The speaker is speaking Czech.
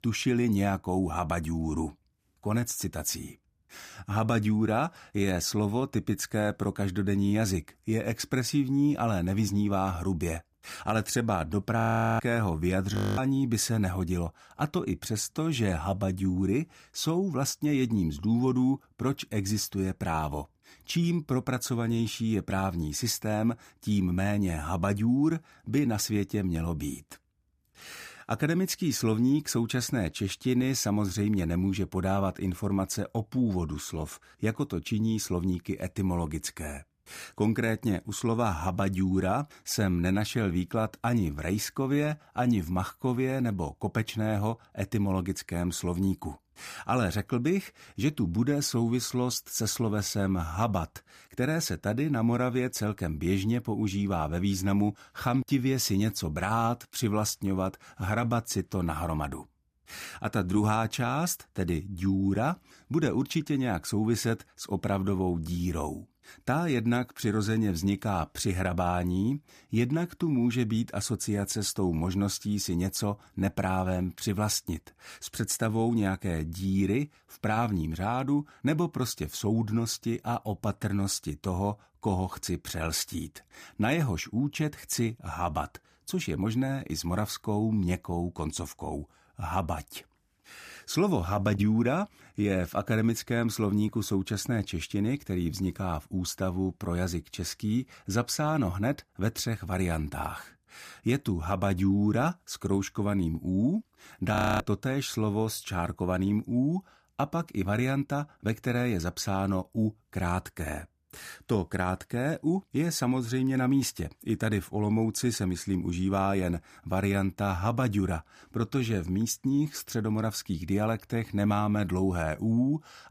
tušili nějakou habadjůru. Konec citací. Habadjúra je slovo typické pro každodenní jazyk. Je expresivní, ale nevyznívá hrubě. Ale třeba do právnického vyjadřování by se nehodilo. A to i přesto, že habadjúry jsou vlastně jedním z důvodů, proč existuje právo. Čím propracovanější je právní systém, tím méně habadjůr by na světě mělo být. Akademický slovník současné češtiny samozřejmě nemůže podávat informace o původu slov, jako to činí slovníky etymologické. Konkrétně u slova Habadjúra jsem nenašel výklad ani v rejskově, ani v machkově nebo kopečného etymologickém slovníku. Ale řekl bych, že tu bude souvislost se slovesem habat, které se tady na Moravě celkem běžně používá ve významu chamtivě si něco brát, přivlastňovat, hrabat si to nahromadu. A ta druhá část, tedy díra, bude určitě nějak souviset s opravdovou dírou. Ta jednak přirozeně vzniká při hrabání, jednak tu může být asociace s tou možností si něco neprávem přivlastnit, s představou nějaké díry v právním řádu nebo prostě v soudnosti a opatrnosti toho, koho chci přelstít. Na jehož účet chci habat, což je možné i s moravskou měkkou koncovkou. Habať. Slovo habaďūra je v akademickém slovníku současné češtiny, který vzniká v Ústavu pro jazyk český, zapsáno hned ve třech variantách. Je tu habaďūra s kroužkovaným ú, dále totéž slovo s čárkovaným ú a pak i varianta, ve které je zapsáno u krátké. To krátké U je samozřejmě na místě. I tady v Olomouci se, myslím, užívá jen varianta habadjura, protože v místních středomoravských dialektech nemáme dlouhé U